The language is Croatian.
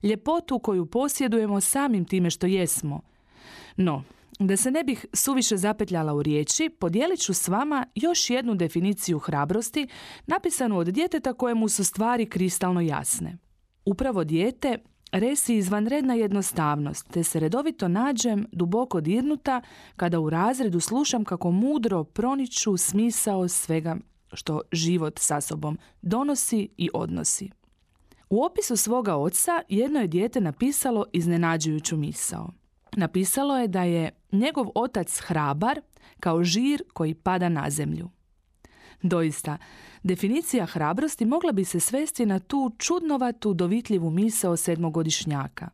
ljepotu koju posjedujemo samim time što jesmo. No, da se ne bih suviše zapetljala u riječi, podijelit ću s vama još jednu definiciju hrabrosti napisanu od djeteta kojemu su stvari kristalno jasne. Upravo dijete resi izvanredna jednostavnost, te se redovito nađem duboko dirnuta kada u razredu slušam kako mudro proniču smisao svega što život sa sobom donosi i odnosi. U opisu svoga oca jedno je dijete napisalo iznenađujuću misao. Napisalo je da je njegov otac hrabar kao žir koji pada na zemlju. Doista, definicija hrabrosti mogla bi se svesti na tu čudnovatu dovitljivu misa o sedmogodišnjaka.